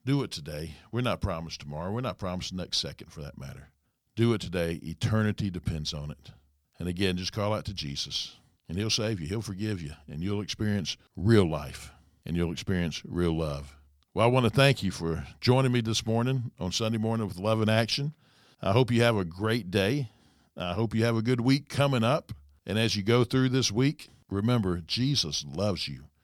do it today. we're not promised tomorrow. we're not promised the next second, for that matter. do it today. eternity depends on it. and again, just call out to jesus. and he'll save you. he'll forgive you. and you'll experience real life. and you'll experience real love. well, i want to thank you for joining me this morning on sunday morning with love and action. i hope you have a great day. i hope you have a good week coming up. And as you go through this week, remember, Jesus loves you.